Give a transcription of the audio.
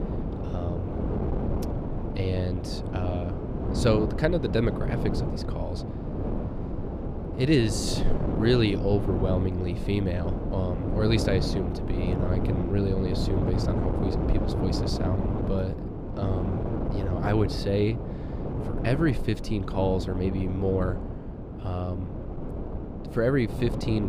Um, and uh, so the kind of the demographics of these calls, it is really overwhelmingly female um or at least i assume to be you know i can really only assume based on how vo- people's voices sound but um you know i would say for every 15 calls or maybe more um for every 15